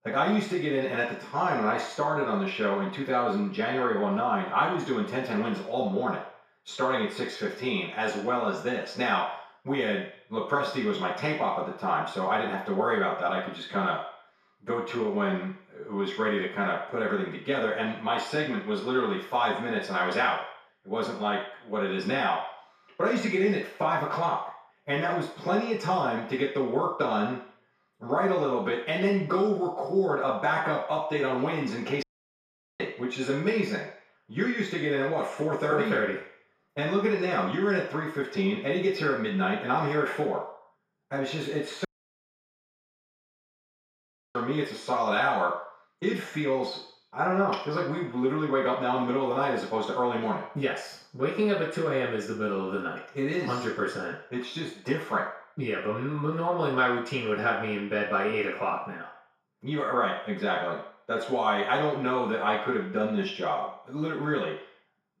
Like I used to get in, and at the time when I started on the show in 2000, January of 9 I was doing 10 10 wins all morning starting at 6.15 as well as this now we had lepresti was my tape-op at the time so i didn't have to worry about that i could just kind of go to it when it was ready to kind of put everything together and my segment was literally five minutes and i was out it wasn't like what it is now but i used to get in at five o'clock and that was plenty of time to get the work done write a little bit and then go record a backup update on wins in case update which is amazing you used to get in at what 430? 4.30 4.30 and look at it now you're in at 3.15 eddie gets here at midnight and i'm here at 4 I mean, it's just it's so for me it's a solid hour it feels i don't know feels like we literally wake up now in the middle of the night as opposed to early morning yes waking up at 2am is the middle of the night it is 100% it's just different yeah but n- normally my routine would have me in bed by 8 o'clock now you are right exactly that's why i don't know that i could have done this job literally, really